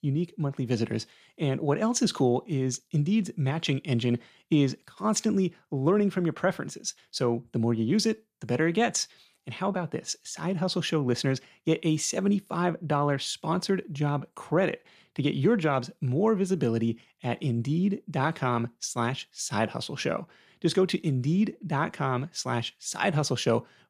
unique monthly visitors. And what else is cool is Indeed's matching engine is constantly learning from your preferences. So the more you use it, the better it gets and how about this side hustle show listeners get a $75 sponsored job credit to get your jobs more visibility at indeed.com slash side hustle show just go to indeed.com slash side hustle show